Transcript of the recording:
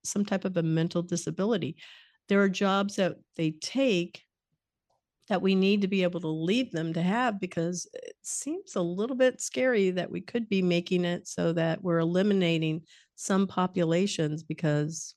some type of a mental disability there are jobs that they take that we need to be able to leave them to have because it seems a little bit scary that we could be making it so that we're eliminating some populations because